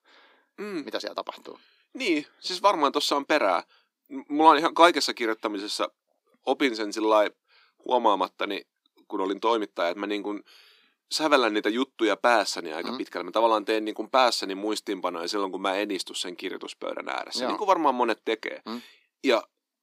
mm. mitä siellä tapahtuu. Niin, siis varmaan tuossa on perää. Mulla on ihan kaikessa kirjoittamisessa, opin sen sillä huomaamatta, kun olin toimittaja, että mä niin kuin sävellän niitä juttuja päässäni aika mm. pitkälle. Mä tavallaan teen niin kuin päässäni muistiinpanoja silloin, kun mä edistyn sen kirjoituspöydän ääressä, Joo. niin kuin varmaan monet tekee. Mm. Ja